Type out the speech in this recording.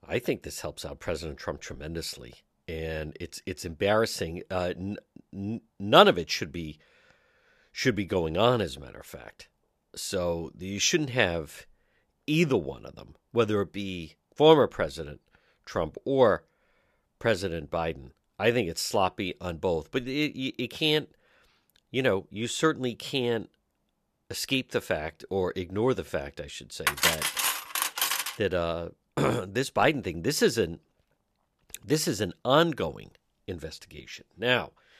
I think this helps out President Trump tremendously, and it's it's embarrassing. Uh, n- none of it should be should be going on. As a matter of fact, so you shouldn't have either one of them, whether it be former president. Trump or President Biden. I think it's sloppy on both, but it it can't. You know, you certainly can't escape the fact or ignore the fact. I should say that that uh, this Biden thing this is not this is an ongoing investigation. Now,